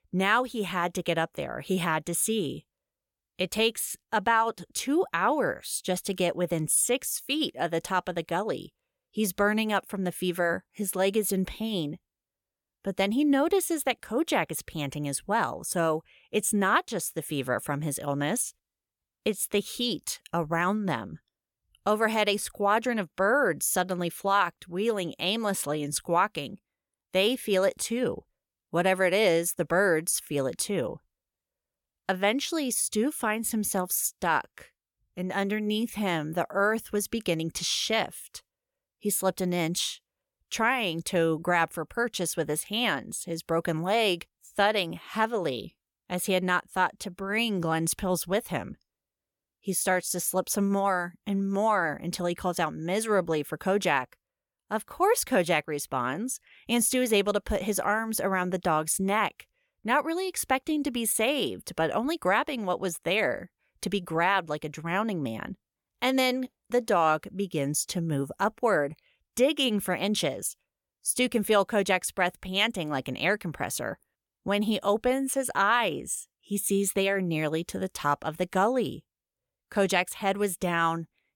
now he had to get up there. He had to see. It takes about two hours just to get within six feet of the top of the gully. He's burning up from the fever. His leg is in pain. But then he notices that Kojak is panting as well. So it's not just the fever from his illness, it's the heat around them. Overhead, a squadron of birds suddenly flocked, wheeling aimlessly and squawking. They feel it too. Whatever it is, the birds feel it too. Eventually, Stu finds himself stuck, and underneath him, the earth was beginning to shift. He slipped an inch, trying to grab for purchase with his hands, his broken leg thudding heavily as he had not thought to bring Glenn's pills with him. He starts to slip some more and more until he calls out miserably for Kojak. Of course, Kojak responds, and Stu is able to put his arms around the dog's neck, not really expecting to be saved, but only grabbing what was there to be grabbed like a drowning man. And then, the dog begins to move upward, digging for inches. Stu can feel Kojak's breath panting like an air compressor. When he opens his eyes, he sees they are nearly to the top of the gully. Kojak's head was down,